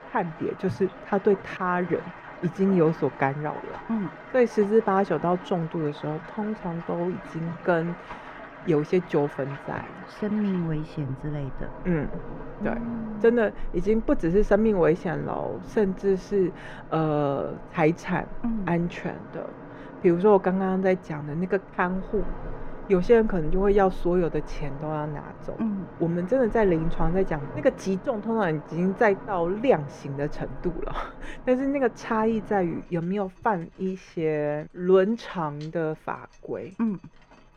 判别，就是他对他人已经有所干扰了。嗯，所以十之八九到重度的时候，通常都已经跟有些纠纷在了，生命危险之类的。嗯，对，真的已经不只是生命危险了，甚至是呃财产安全的。嗯比如说我刚刚在讲的那个看护，有些人可能就会要所有的钱都要拿走。嗯，我们真的在临床在讲那个极重，通常已经再到量刑的程度了。但是那个差异在于有没有犯一些伦常的法规。嗯。